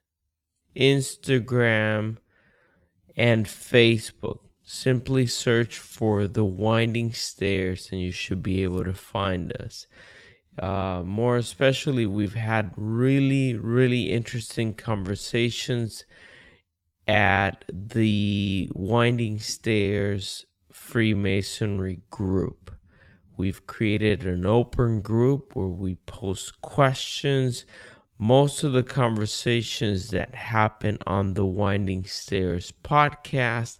Instagram, and Facebook. Simply search for The Winding Stairs and you should be able to find us. Uh, more especially, we've had really, really interesting conversations at The Winding Stairs Freemasonry group. We've created an open group where we post questions. Most of the conversations that happen on The Winding Stairs